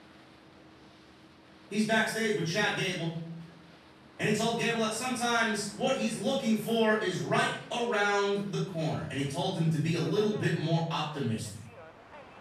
He's backstage with Chad Gable. And he told Gable that sometimes what he's looking for is right around the corner. And he told him to be a little bit more optimistic.